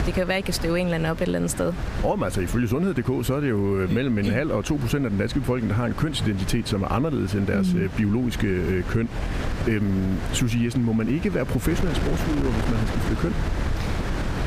det kan jo være, at I kan støve en eller anden op et eller andet sted. Om, altså ifølge sundhed.dk, så er det jo mellem en halv og to procent af den danske befolkning, der har en kønsidentitet, som er anderledes end deres mm-hmm. øh, biologiske øh, køn. Øhm, Synes, Jessen, må man ikke være professionel sportsudøver, hvis man har skiftet køn?